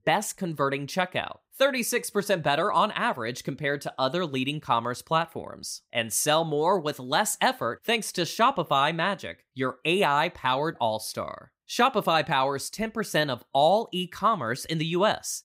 best converting checkout, 36% better on average compared to other leading commerce platforms. And sell more with less effort thanks to Shopify Magic, your AI powered all star. Shopify powers 10% of all e-commerce in the U.S.,